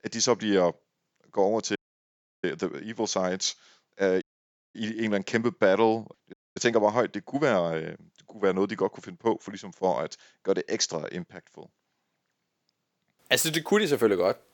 at de så bliver går over til The Evil Sides uh, i en eller anden kæmpe battle. Jeg tænker bare højt, det kunne, være, det kunne være noget, de godt kunne finde på, for ligesom for at gøre det ekstra impactful. Altså, det kunne de selvfølgelig godt.